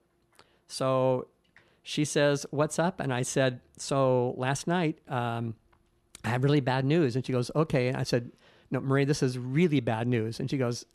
So she says, What's up? And I said, So last night, um, I have really bad news. And she goes, Okay. And I said, No, Maria, this is really bad news. And she goes,